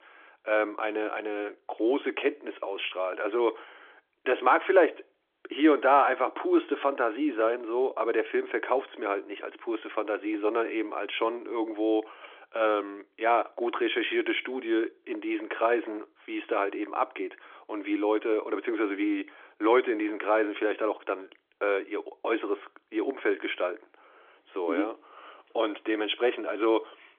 ähm, eine, eine große Kenntnis ausstrahlt. Also das mag vielleicht. Hier und da einfach pureste Fantasie sein, so, aber der Film verkauft es mir halt nicht als pureste Fantasie, sondern eben als schon irgendwo, ähm, ja, gut recherchierte Studie in diesen Kreisen, wie es da halt eben abgeht und wie Leute, oder beziehungsweise wie Leute in diesen Kreisen vielleicht auch dann äh, ihr Äußeres, ihr Umfeld gestalten. So, mhm. ja. Und dementsprechend, also.